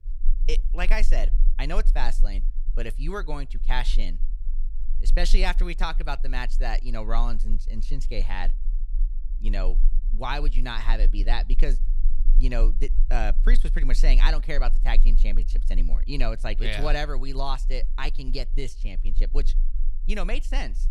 it, like I said, I know it's fast lane, but if you were going to cash in, especially after we talked about the match that, you know, Rollins and, and Shinsuke had, you know, why would you not have it be that? Because, you know, the, uh, Priest was pretty much saying, I don't care about the tag team championships anymore. You know, it's like, yeah. it's whatever. We lost it. I can get this championship, which, you know, made sense.